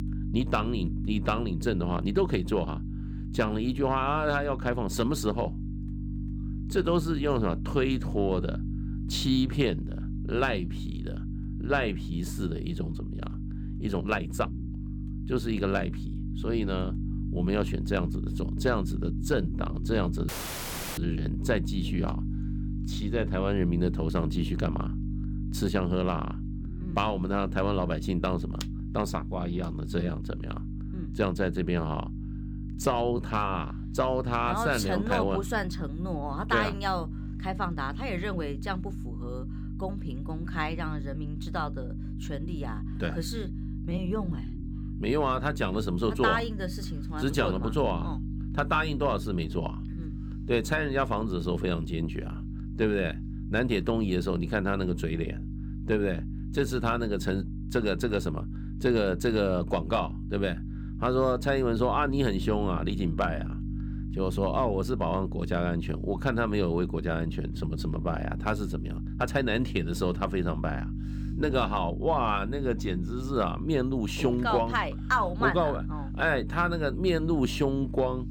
？你党领你党领证的话，你都可以做哈、啊。讲了一句话啊，他要开放什么时候？这都是用什么推脱的、欺骗的、赖皮的、赖皮式的一种怎么样？一种赖账，就是一个赖皮。所以呢，我们要选这样子的种、这样子的政党、这样子的人，再继续啊，骑在台湾人民的头上继续干嘛？吃香喝辣，把我们的台湾老百姓当什么？当傻瓜一样的这样怎么样？这样在这边啊。糟蹋，糟蹋，然后承诺不算承诺，哦、他答应要开放的、啊，他也认为这样不符合公平公开，让人民知道的权利啊。对，可是没有用哎、欸，没有啊，他讲了什么时候做？他答应的事情从来只讲了不做啊、哦。他答应多少事没做啊？嗯，对，拆人家房子的时候非常坚决啊，对不对？南铁东移的时候，你看他那个嘴脸，对不对？这是他那个陈，这个这个什么，这个这个广告，对不对？他说：“蔡英文说啊，你很凶啊，李景拜啊，结果说哦、啊，我是保障国家安全，我看他没有为国家安全什么什么拜啊，他是怎么样？他拆南铁的时候，他非常拜啊，那个哈哇，那个简直是啊，面露凶光，太傲慢了。哎，他那个面露凶光